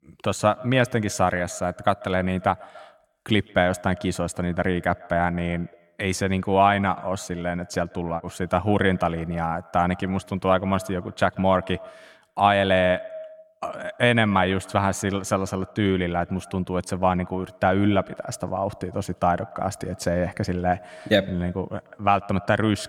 tuossa miestenkin sarjassa, että katselee niitä klippejä jostain kisoista, niitä riikäppejä, niin ei se niin kuin aina ole silleen, että siellä tullaan sitä hurjintalinjaa. Että ainakin musta tuntuu aika monesti joku Jack Morki ajelee enemmän just vähän sellaisella tyylillä, että musta tuntuu, että se vaan niin kuin yrittää ylläpitää sitä vauhtia tosi taidokkaasti, että se ei ehkä silleen yep. niin kuin välttämättä